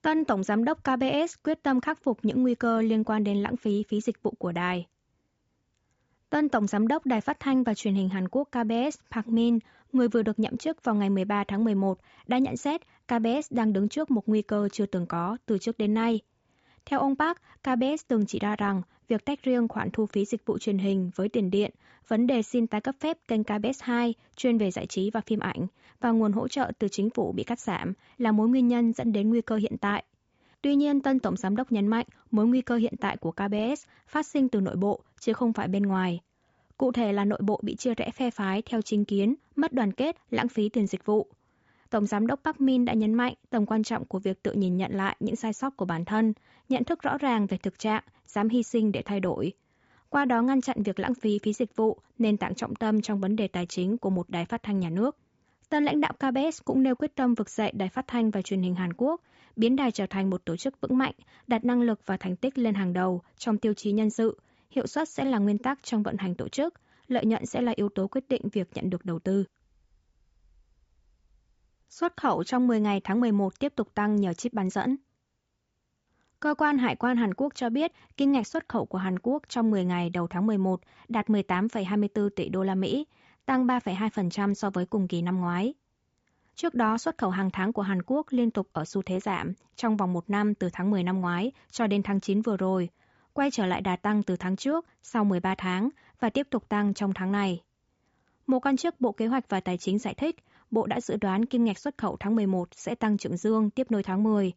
Tân tổng giám đốc KBS quyết tâm khắc phục những nguy cơ liên quan đến lãng phí phí dịch vụ của đài. Tân tổng giám đốc đài phát thanh và truyền hình Hàn Quốc KBS Park Min, người vừa được nhậm chức vào ngày 13 tháng 11, đã nhận xét KBS đang đứng trước một nguy cơ chưa từng có từ trước đến nay. Theo ông Park, KBS từng chỉ ra rằng việc tách riêng khoản thu phí dịch vụ truyền hình với tiền điện, vấn đề xin tái cấp phép kênh KBS 2 chuyên về giải trí và phim ảnh và nguồn hỗ trợ từ chính phủ bị cắt giảm là mối nguyên nhân dẫn đến nguy cơ hiện tại. Tuy nhiên, tân tổng giám đốc nhấn mạnh mối nguy cơ hiện tại của KBS phát sinh từ nội bộ, chứ không phải bên ngoài. Cụ thể là nội bộ bị chia rẽ phe phái theo chính kiến, mất đoàn kết, lãng phí tiền dịch vụ. Tổng giám đốc Park Min đã nhấn mạnh tầm quan trọng của việc tự nhìn nhận lại những sai sót của bản thân, nhận thức rõ ràng về thực trạng, dám hy sinh để thay đổi. Qua đó ngăn chặn việc lãng phí phí dịch vụ, nền tảng trọng tâm trong vấn đề tài chính của một đài phát thanh nhà nước. Tân lãnh đạo KBS cũng nêu quyết tâm vực dậy đài phát thanh và truyền hình Hàn Quốc, biến đài trở thành một tổ chức vững mạnh, đặt năng lực và thành tích lên hàng đầu trong tiêu chí nhân sự, hiệu suất sẽ là nguyên tắc trong vận hành tổ chức, lợi nhuận sẽ là yếu tố quyết định việc nhận được đầu tư xuất khẩu trong 10 ngày tháng 11 tiếp tục tăng nhờ chip bán dẫn. Cơ quan Hải quan Hàn Quốc cho biết, kinh ngạch xuất khẩu của Hàn Quốc trong 10 ngày đầu tháng 11 đạt 18,24 tỷ đô la Mỹ, tăng 3,2% so với cùng kỳ năm ngoái. Trước đó, xuất khẩu hàng tháng của Hàn Quốc liên tục ở xu thế giảm trong vòng một năm từ tháng 10 năm ngoái cho đến tháng 9 vừa rồi, quay trở lại đà tăng từ tháng trước sau 13 tháng và tiếp tục tăng trong tháng này. Một quan chức Bộ Kế hoạch và Tài chính giải thích, Bộ đã dự đoán kim ngạch xuất khẩu tháng 11 sẽ tăng trưởng dương tiếp nối tháng 10.